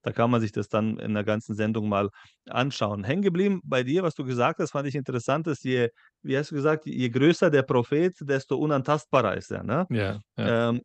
Da kann man sich das dann in der ganzen Sendung mal anschauen. Hängen geblieben bei dir, was du gesagt hast, fand ich interessant. Dass je, wie hast du gesagt, je größer der Prophet, desto unantastbarer ist er. Ne? Ja, ja.